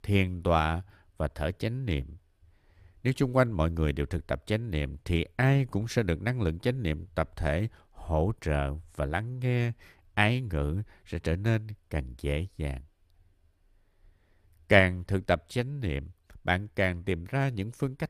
thiền tọa và thở chánh niệm nếu chung quanh mọi người đều thực tập chánh niệm thì ai cũng sẽ được năng lượng chánh niệm tập thể hỗ trợ và lắng nghe ái ngữ sẽ trở nên càng dễ dàng càng thực tập chánh niệm bạn càng tìm ra những phương